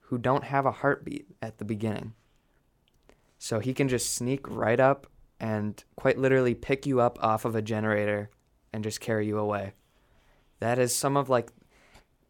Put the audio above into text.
Don't have a heartbeat at the beginning. So he can just sneak right up and quite literally pick you up off of a generator and just carry you away. That is some of like,